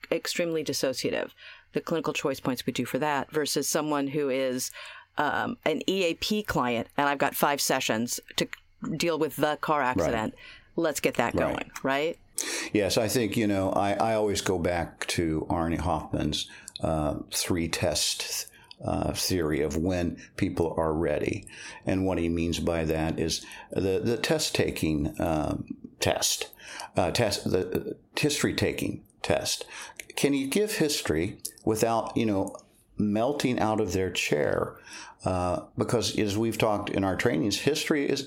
extremely dissociative. The clinical choice points we do for that versus someone who is um, an EAP client and I've got five sessions to deal with the car accident. Right. Let's get that going. Right. right? Yes, I think, you know, I, I always go back to Arnie Hoffman's uh, three test th- uh, theory of when people are ready, and what he means by that is the the test-taking, uh, test taking uh, test, test the history taking test. Can you give history without, you know, melting out of their chair, uh, because as we've talked in our trainings, history is,